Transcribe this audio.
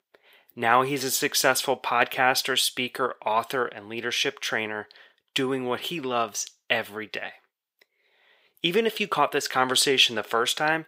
Now he's a successful podcaster, speaker, author, and leadership trainer doing what he loves every day. Even if you caught this conversation the first time,